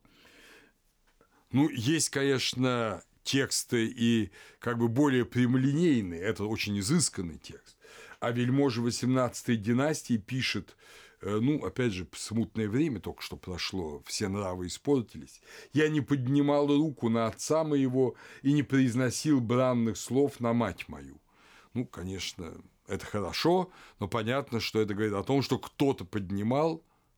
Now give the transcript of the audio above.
Ну, есть, конечно, тексты и как бы более прямолинейные. Это очень изысканный текст. А вельможа 18-й династии пишет ну, опять же, смутное время только что прошло, все нравы испортились, я не поднимал руку на отца моего и не произносил бранных слов на мать мою. Ну, конечно, это хорошо, но понятно, что это говорит о том, что кто-то поднимал